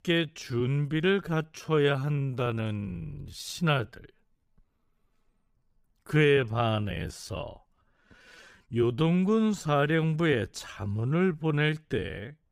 준비를 갖춰야 한다는 신하들. 그에 반해서 요동군 사령부에 자문을 보낼 때